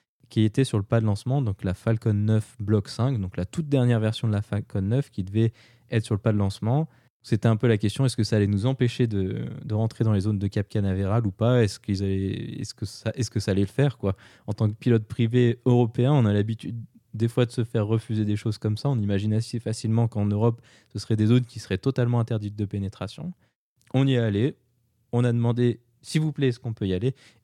qui était sur le pas de lancement donc la Falcon 9 Block 5, donc la toute dernière version de la Falcon 9 qui devait être sur le pas de lancement. C'était un peu la question, est-ce que ça allait nous empêcher de, de rentrer dans les zones de Cap Canaveral ou pas est-ce, qu'ils allaient, est-ce, que ça, est-ce que ça allait le faire quoi En tant que pilote privé européen, on a l'habitude des fois de se faire refuser des choses comme ça. On imagine assez facilement qu'en Europe, ce serait des zones qui seraient totalement interdites de pénétration. On y est allé. On a demandé, s'il vous plaît, est-ce qu'on peut y aller